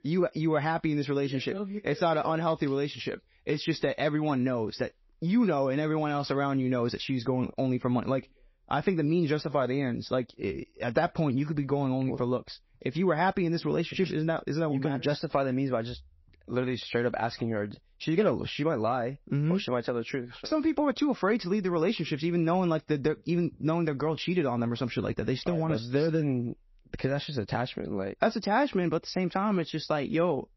you you are happy in this relationship. It's not an unhealthy relationship. It's just that everyone knows that you know, and everyone else around you knows that she's going only for money. Like, I think the means justify the ends. Like, at that point, you could be going only for looks. If you were happy in this relationship, isn't that, isn't that you what you're going to justify the means by just literally straight up asking her? She's going to, she might lie mm-hmm. or she might tell the truth. Some people are too afraid to leave the relationships, even knowing like that they're even knowing their girl cheated on them or some shit like that. They still right, want us they're to. Then, because that's just attachment. Like that's attachment, but at the same time, it's just like, yo,